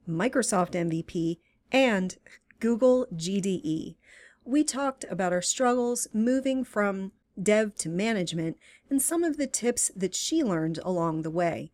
Microsoft MVP, and Google GDE. We talked about our struggles moving from dev to management and some of the tips that she learned along the way.